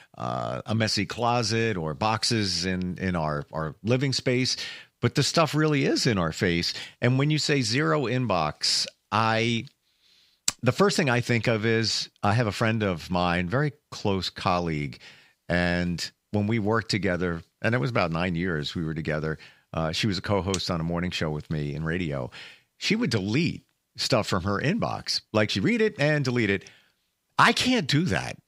a messy closet or boxes in in our our living space. But the stuff really is in our face, and when you say zero inbox, I—the first thing I think of is I have a friend of mine, very close colleague. And when we worked together, and it was about nine years we were together, uh, she was a co host on a morning show with me in radio. She would delete stuff from her inbox. Like she read it and delete it. I can't do that